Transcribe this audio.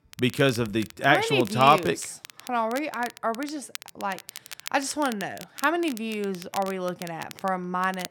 because of the actual how topic. Views? Hold on, are, we, are we just like? I just want to know how many views are we looking at for a